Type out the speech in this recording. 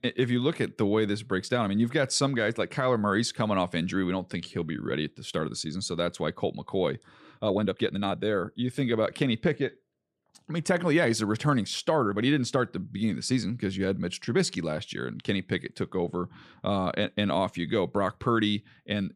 if you look at the way this breaks down i mean you've got some guys like kyler maurice coming off injury we don't think he'll be ready at the start of the season so that's why colt mccoy uh, will end up getting the nod there you think about kenny pickett I mean, technically, yeah, he's a returning starter, but he didn't start at the beginning of the season because you had Mitch Trubisky last year, and Kenny Pickett took over, uh, and, and off you go, Brock Purdy and